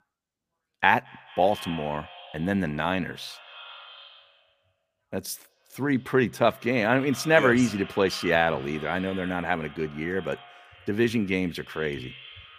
at Baltimore and then the Niners. That's three pretty tough games. I mean it's never yes. easy to play Seattle either. I know they're not having a good year, but division games are crazy.